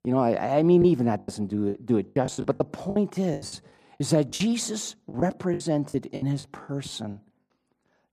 you know I, I mean even that doesn't do it, do it justice but the point is is that jesus represented in his person